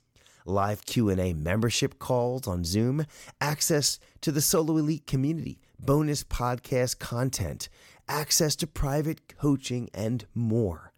live Q&A membership calls on Zoom, access to the Solo Elite community, bonus podcast content, access to private coaching and more.